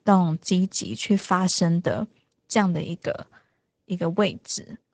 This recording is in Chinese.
动、积极去发生的这样的一个一个位置。